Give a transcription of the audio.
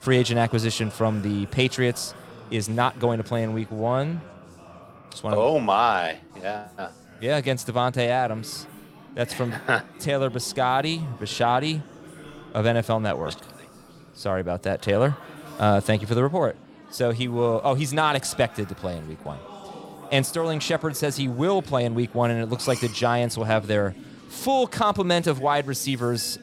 free agent acquisition from the Patriots, is not going to play in week one. Just oh, to- my. Yeah. Yeah, against Devonte Adams. That's from Taylor Biscotti or of NFL Network. Bishotti. Sorry about that, Taylor. Uh, thank you for the report. So he will. Oh, he's not expected to play in week one. And Sterling Shepard says he will play in week one. And it looks like the Giants will have their full complement of wide receivers